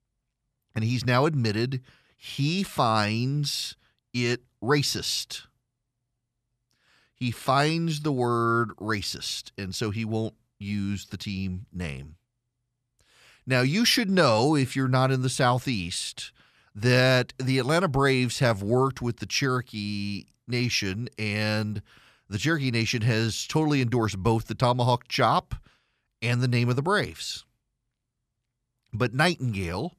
And he's now admitted he finds it racist. He finds the word racist, and so he won't use the team name. Now, you should know if you're not in the Southeast that the Atlanta Braves have worked with the Cherokee Nation, and the Cherokee Nation has totally endorsed both the Tomahawk Chop and the name of the Braves. But Nightingale